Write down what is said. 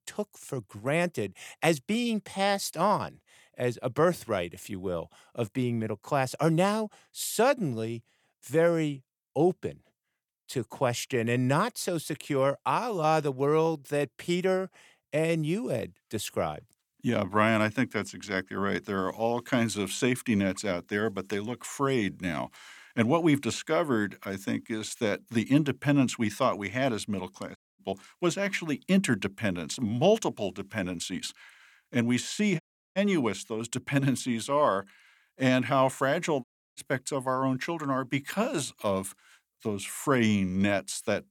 took for granted as being passed on as a birthright, if you will, of being middle class, are now suddenly very open to question and not so secure a la the world that Peter and you had described. Yeah, Brian, I think that's exactly right. There are all kinds of safety nets out there, but they look frayed now. And what we've discovered, I think, is that the independence we thought we had as middle class people was actually interdependence, multiple dependencies. And we see how tenuous those dependencies are and how fragile the prospects of our own children are because of those fraying nets, that,